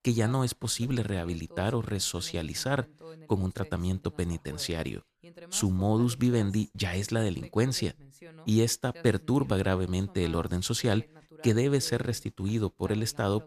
que ya no es posible rehabilitar o resocializar con un tratamiento penitenciario. Su modus vivendi ya es la delincuencia. Y esta perturba gravemente el orden social, que debe ser restituido por el Estado